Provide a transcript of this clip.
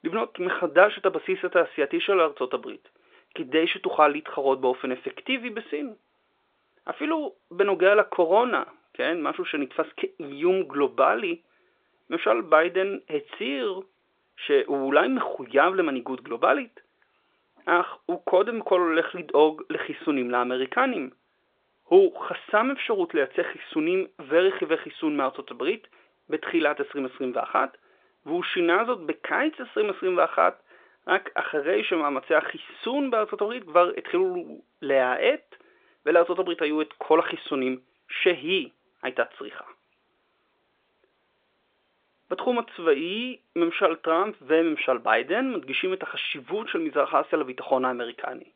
לבנות מחדש את הבסיס התעשייתי של ארצות הברית כדי שתוכל להתחרות באופן אפקטיבי בסין. אפילו בנוגע לקורונה כן, משהו שנתפס כאיום גלובלי, למשל ביידן הצהיר שהוא אולי מחויב למנהיגות גלובלית, אך הוא קודם כל הולך לדאוג לחיסונים לאמריקנים. הוא חסם אפשרות לייצא חיסונים ורכיבי חיסון מארצות הברית בתחילת 2021, והוא שינה זאת בקיץ 2021, רק אחרי שמאמצי החיסון בארצות הברית כבר התחילו להאט, ולארצות הברית היו את כל החיסונים שהיא. הייתה צריכה. בתחום הצבאי, ממשל טראמפ וממשל ביידן מדגישים את החשיבות של מזרח אסיה לביטחון האמריקני,